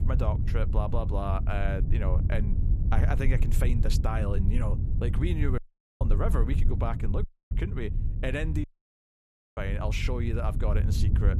my doctorate blah blah blah uh you know and i, I think i can find this dial and you know like we knew where on the river we could go back and look it couldn't we and indy's fine i'll show you that i've got it in secret